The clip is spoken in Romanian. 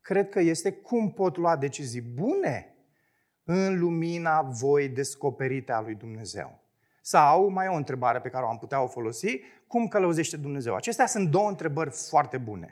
cred că este cum pot lua decizii bune în lumina voi descoperite a lui Dumnezeu. Sau, mai o întrebare pe care o am putea o folosi, cum călăuzește Dumnezeu? Acestea sunt două întrebări foarte bune.